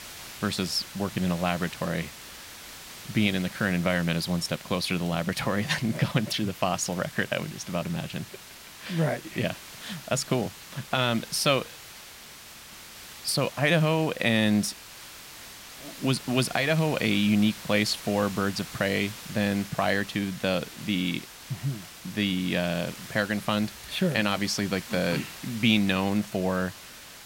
versus working in a laboratory, being in the current environment is one step closer to the laboratory than going through the fossil record, I would just about imagine. Right. yeah, that's cool. Um, so, So Idaho and was was Idaho a unique place for birds of prey then prior to the the Mm -hmm. the uh, peregrine fund? Sure, and obviously like the being known for